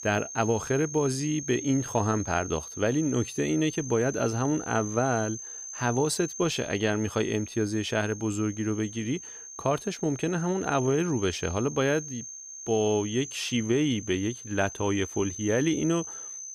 در اواخر بازی به این خواهم پرداخت ولی نکته اینه که باید از همون اول حواست باشه اگر میخوای امتیازی شهر بزرگی رو بگیری کارتش ممکنه همون اوایل رو بشه حالا باید با یک شیوهی به یک لطای فلحیلی اینو